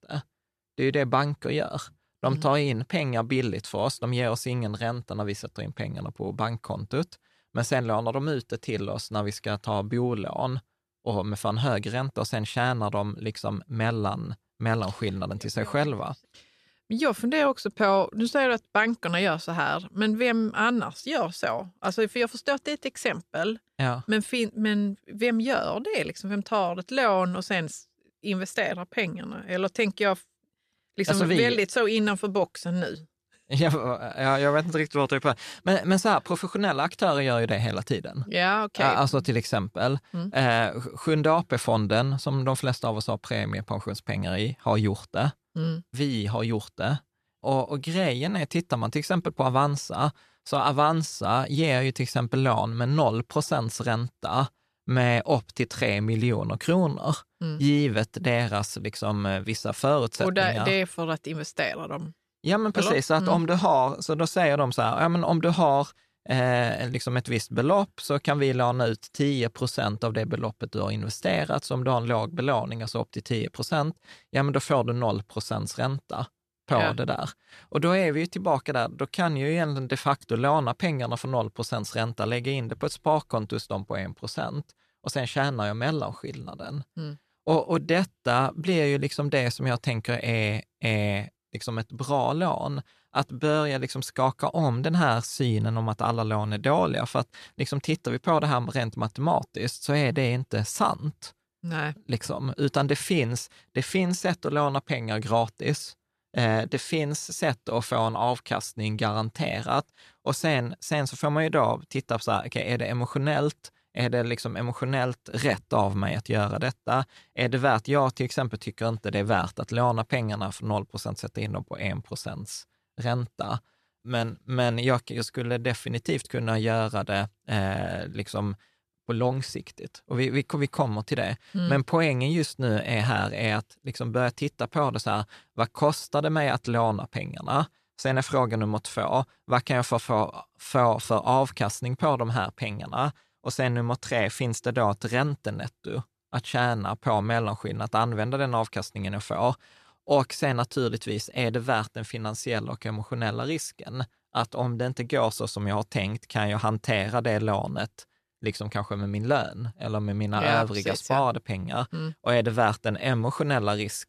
Det är ju det banker gör. De tar in pengar billigt för oss, de ger oss ingen ränta när vi sätter in pengarna på bankkontot, men sen lånar de ut det till oss när vi ska ta bolån och för en hög ränta och sen tjänar de liksom mellan, mellan skillnaden till sig själva. Jag funderar också på, nu säger du att bankerna gör så här, men vem annars gör så? Alltså, för jag förstår att det är ett exempel, ja. men, men vem gör det? Liksom, vem tar ett lån och sen investerar pengarna? Eller tänker jag liksom alltså, vi... väldigt så för boxen nu? Jag, jag vet inte riktigt vad du är på. Men, men så här, professionella aktörer gör ju det hela tiden. Ja, okay. Alltså till exempel, mm. eh, Sjunde AP-fonden, som de flesta av oss har premiepensionspengar i, har gjort det. Mm. Vi har gjort det. Och, och grejen är, tittar man till exempel på Avanza, så Avanza ger ju till exempel lån med 0 procents ränta med upp till 3 miljoner kronor, mm. givet deras liksom, vissa förutsättningar. Och det, det är för att investera dem? Ja, men belopp? precis. Så, att mm. om du har, så Då säger de så här, ja, men om du har eh, liksom ett visst belopp så kan vi låna ut 10 av det beloppet du har investerat. Så om du har en låg belåning, alltså upp till 10 ja men då får du 0% ränta på mm. det där. Och då är vi ju tillbaka där, då kan jag egentligen de facto låna pengarna för noll ränta, lägga in det på ett sparkonto hos dem på 1 procent och sen tjänar jag mellanskillnaden. Mm. Och, och detta blir ju liksom det som jag tänker är, är Liksom ett bra lån. Att börja liksom skaka om den här synen om att alla lån är dåliga. För att liksom, tittar vi på det här rent matematiskt så är det inte sant. Nej. Liksom. Utan det finns, det finns sätt att låna pengar gratis, eh, det finns sätt att få en avkastning garanterat och sen, sen så får man ju då titta på, okej okay, är det emotionellt är det liksom emotionellt rätt av mig att göra detta? Är det värt, Jag till exempel tycker inte det är värt att låna pengarna för 0 och sätta in dem på 1 ränta. Men, men jag, jag skulle definitivt kunna göra det eh, liksom på långsiktigt. Och vi, vi, vi kommer till det. Mm. Men poängen just nu är, här, är att liksom börja titta på det så här. Vad kostar det mig att låna pengarna? Sen är fråga nummer två, vad kan jag få för, för, för, för avkastning på de här pengarna? Och sen nummer tre, finns det då ett netto att tjäna på mellanskillnad, att använda den avkastningen jag får? Och sen naturligtvis, är det värt den finansiella och emotionella risken? Att om det inte går så som jag har tänkt, kan jag hantera det lånet, liksom kanske med min lön eller med mina ja, övriga sparade pengar? Ja. Mm. Och är det värt den emotionella